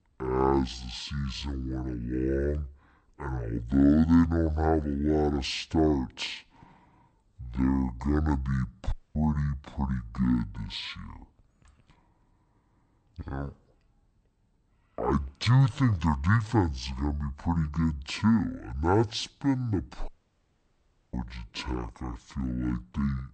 as the season went along. And although they don't have a lot of starts, they're gonna be pretty pretty good this year. Yeah, I do think their defense is going to be pretty good too, and that's been the problem Georgia Tech. I feel like they